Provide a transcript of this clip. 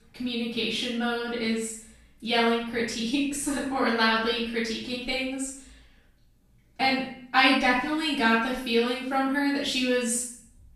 communication mode is yelling critiques or loudly critiquing things, and I definitely got the feeling from her that she was